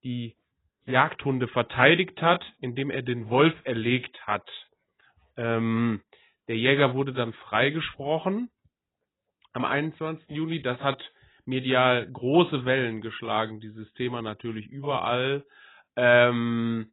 die Jagdhunde verteidigt hat, indem er den Wolf erlegt hat. Ähm, der Jäger wurde dann freigesprochen am 21. Juni. Das hat medial große Wellen geschlagen, dieses Thema natürlich überall. Ähm,